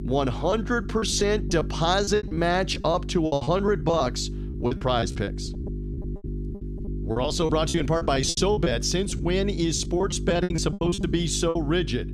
100% deposit match up to 100 bucks with prize picks. We're also brought to you in part by SoBet since when is sports betting supposed to be so rigid?